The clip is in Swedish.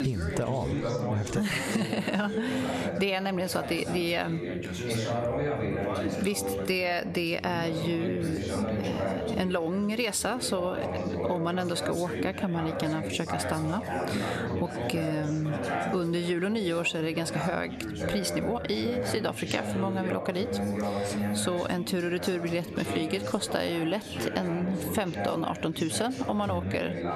inte av, vad häftigt. ja, det är nämligen så att det är... Visst, det, det är ju en lång resa. Så om man ändå ska åka kan man lika gärna försöka stanna. Och eh, under jul och nyår så är det ganska hög prisnivå i Sydafrika, för många vill åka dit. Så en tur och returbiljett med flyget kostar ju lätt en 15-18 000 om man mm. åker